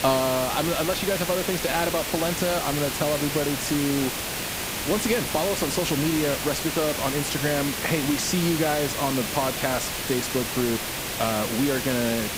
unless you guys have other things to add about polenta, I'm going to tell everybody to, once again, follow us on social media, Recipe Club on Instagram. Hey, we see you guys on the podcast Facebook group. Uh, we are going to